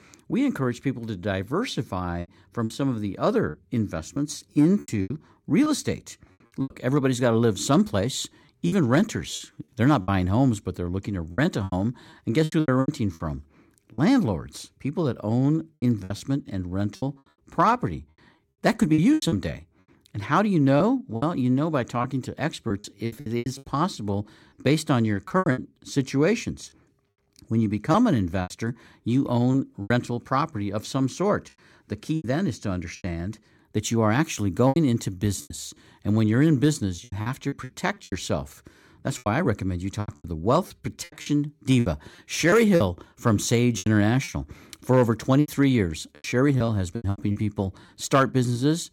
we encourage people to diversify from some of the other investments into real estate. Look, everybody's got to live someplace, even renters. They're not buying homes, but they're looking to rent a home. And guess who they're renting from? Landlords, people that own investment and rental. Property that could be you someday, and how do you know? Well, you know by talking to experts if it is possible based on your current situations. When you become an investor, you own rental property of some sort. The key then is to understand that you are actually going into business, and when you're in business, you have to protect yourself. That's why I recommend you talk to the wealth protection diva, Sherry Hill from Sage International. For over 23 years, Sherry Hill has been helping people start businesses,